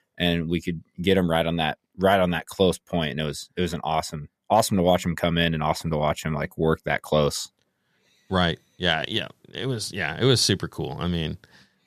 and we could get them right on that right on that close point and it was it was an awesome awesome to watch them come in and awesome to watch them like work that close right yeah yeah it was yeah it was super cool i mean